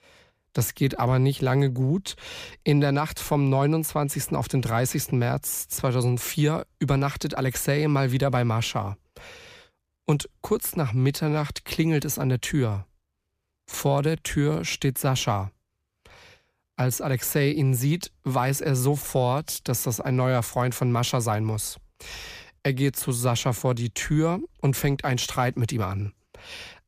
Das geht aber nicht lange gut. In der Nacht vom 29. auf den 30. März 2004 übernachtet Alexei mal wieder bei Mascha. Und kurz nach Mitternacht klingelt es an der Tür. Vor der Tür steht Sascha. Als Alexei ihn sieht, weiß er sofort, dass das ein neuer Freund von Mascha sein muss. Er geht zu Sascha vor die Tür und fängt einen Streit mit ihm an.